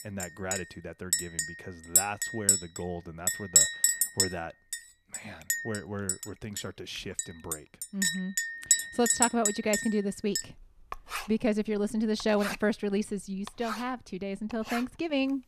and that gratitude that they're giving, because that's where the gold and that's where the, where that man, where, where, where things start to shift and break. Mm-hmm. So let's talk about what you guys can do this week, because if you're listening to the show, when it first releases, you still have two days until Thanksgiving.